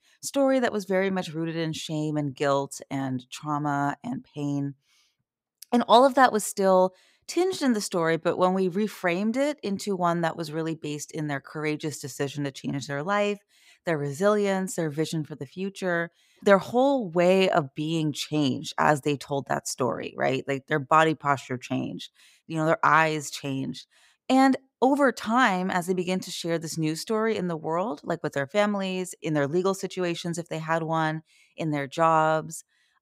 story that was very much rooted in shame and guilt and trauma and pain. And all of that was still tinged in the story but when we reframed it into one that was really based in their courageous decision to change their life their resilience their vision for the future their whole way of being changed as they told that story right like their body posture changed you know their eyes changed and over time as they begin to share this new story in the world like with their families in their legal situations if they had one in their jobs